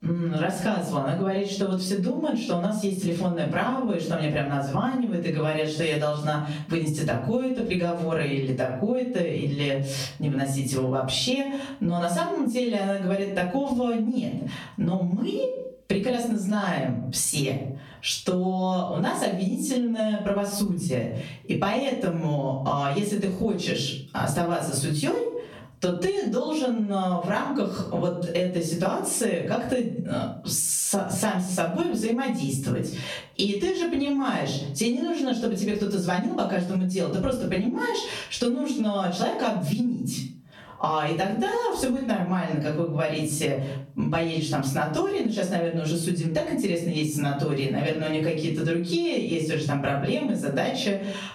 рассказывала. Она говорит, что вот все думают, что у нас есть телефонное право, и что мне прям названивают, и говорят, что я должна вынести такое-то приговор или такое-то, или не выносить его вообще. Но на самом деле она говорит, такого нет. Но мы прекрасно знаем все, что у нас обвинительное правосудие. И поэтому, если ты хочешь оставаться судьей, то ты должен в рамках вот этой ситуации как-то с, сам с собой взаимодействовать и ты же понимаешь тебе не нужно чтобы тебе кто-то звонил по каждому делу ты просто понимаешь что нужно человека обвинить а, и тогда все будет нормально как вы говорите поедешь там в санаторий но сейчас наверное уже судим так интересно есть санатории, наверное у них какие-то другие есть уже там проблемы задачи